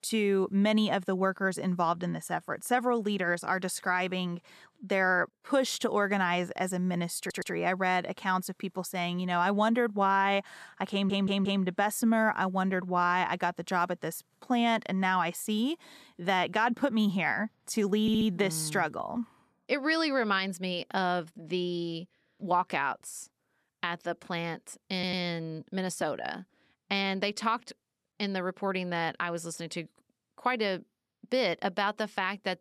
to many of the workers involved in this effort. Several leaders are describing their push to organize as a ministry. I read accounts of people saying, "You know, I wondered why I came to Bessemer, I wondered why I got the job at this plant, and now I see that God put me here to lead this mm. struggle." It really reminds me of the walkouts at the plant in Minnesota, and they talked in the reporting that I was listening to quite a bit about the fact that